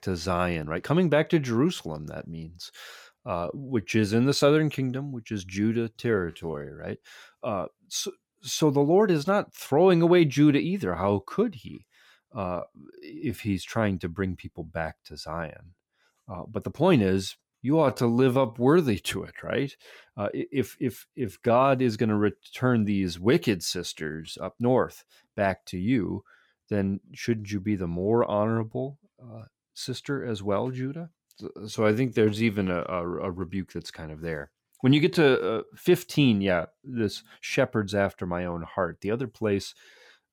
to Zion, right, coming back to Jerusalem. That means, uh, which is in the Southern Kingdom, which is Judah territory, right. Uh, so, so, the Lord is not throwing away Judah either. How could he uh, if he's trying to bring people back to Zion? Uh, but the point is, you ought to live up worthy to it, right? Uh, if, if, if God is going to return these wicked sisters up north back to you, then shouldn't you be the more honorable uh, sister as well, Judah? So, I think there's even a, a rebuke that's kind of there. When you get to 15, yeah, this shepherd's after my own heart. The other place